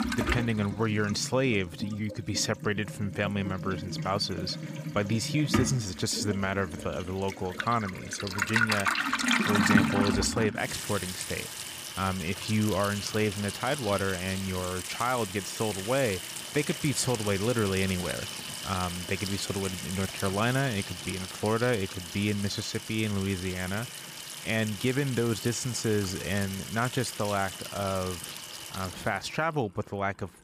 depending on where you're enslaved, you could be separated from family members and spouses by these huge distances, just as a matter of the, of the local economy. So, Virginia, for example, is a slave-exporting state. Um, if you are enslaved in the Tidewater and your child gets sold away, they could be sold away literally anywhere. Um, they could be sold away in North Carolina, it could be in Florida, it could be in Mississippi in Louisiana. And given those distances, and not just the lack of uh, fast travel, but the lack of